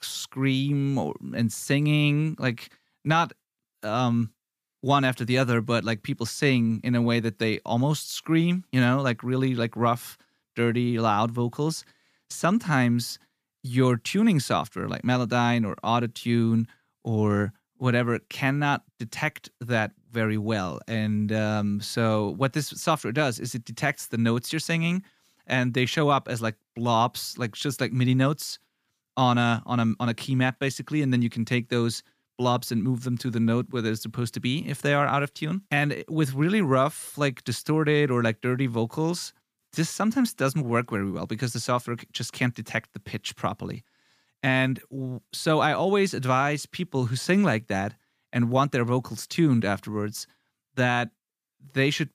scream or and singing, like not um, one after the other, but like people sing in a way that they almost scream, you know, like really like rough, dirty, loud vocals. Sometimes your tuning software, like Melodyne or AutoTune or whatever, cannot detect that very well. And um, so, what this software does is it detects the notes you're singing, and they show up as like blobs, like just like MIDI notes on a on a, on a key map, basically. And then you can take those blobs and move them to the note where they're supposed to be if they are out of tune. And with really rough, like distorted or like dirty vocals this sometimes doesn't work very well because the software just can't detect the pitch properly. And w- so I always advise people who sing like that and want their vocals tuned afterwards that they should